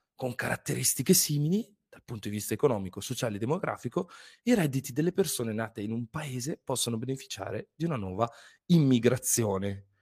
con caratteristiche simili dal punto di vista economico, sociale e demografico, i redditi delle persone nate in un paese possono beneficiare di una nuova immigrazione,